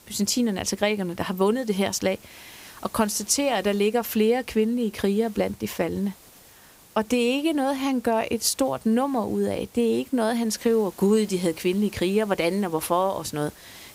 byzantinerne, altså grækerne, der har vundet det her slag, og konstaterer, at der ligger flere kvindelige kriger blandt de faldende. Og det er ikke noget, han gør et stort nummer ud af. Det er ikke noget, han skriver, gud, de havde kvindelige kriger, hvordan og hvorfor og sådan noget.